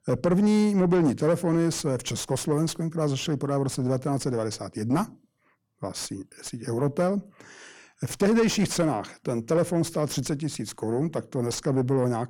První mobilní telefony se v Československu začaly podávat v roce 1991, vlastně Eurotel. V tehdejších cenách ten telefon stál 30 tisíc korun, tak to dneska by bylo